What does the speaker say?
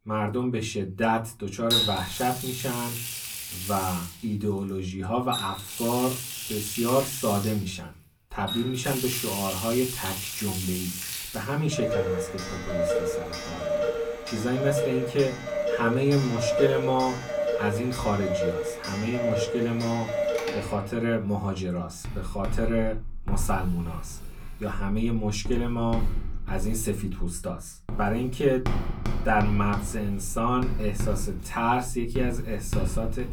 مردم به شدت دچار وحشت میشن و ایدئولوژی ها و افکار بسیار ساده میشن تبدیل میشن به شعارهای تک جمله ای به همین شکل هم هست که پوپولیستا سر کار میان چیزایی مثل اینکه همه مشکل ما از این خارجی هست. همه مشکل ما به خاطر مهاجراست به خاطر مسلمون یا همه مشکل ما از این سفید پوست برای اینکه در مغز انسان احساس ترس یکی از احساسات